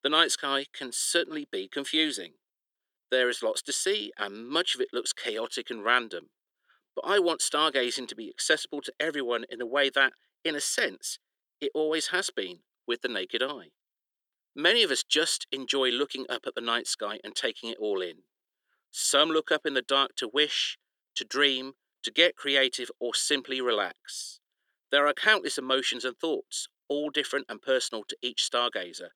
the night sky can certainly be confusing there is lots to see and much of it looks chaotic and random but i want stargazing to be accessible to everyone in a way that in a sense it always has been with the naked eye Many of us just enjoy looking up at the night sky and taking it all in. Some look up in the dark to wish, to dream, to get creative, or simply relax. There are countless emotions and thoughts, all different and personal to each stargazer,